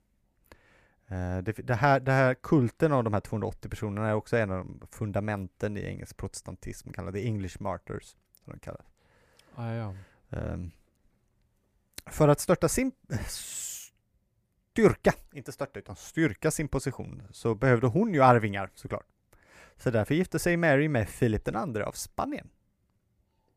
Den det här, det här kulten av de här 280 personerna är också en av de fundamenten i engelsk protestantism, kallade English Martyrs, som de English Marters. Ja. För att störta sin styrka, inte störta, utan styrka sin position, så behövde hon ju arvingar såklart. Så därför gifte sig Mary med Filip II av Spanien.